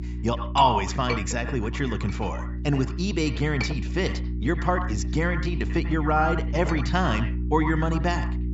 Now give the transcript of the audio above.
you'll always find exactly what you're looking for. And with eBay Guaranteed Fit, your part is guaranteed to fit your ride every time or your money back.